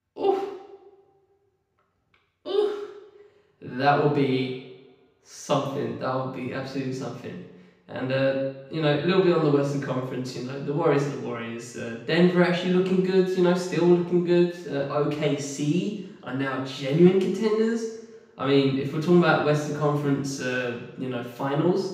oh, oh, that would be something. That would be absolutely something. And uh, you know, a little bit on the Western Conference. You know, the Warriors are the Warriors. Uh, Denver actually looking good. You know, still looking good. Uh, OKC are now genuine contenders. I mean, if we're talking about Western Conference, uh, you know, finals,